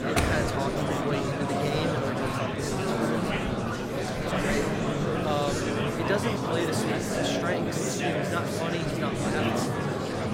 and kind of talking his way into the game in order to talk to him and his friends. That's great. Um, it doesn't play to Smith's strengths. It's, you know, he's not funny. He's not laughing.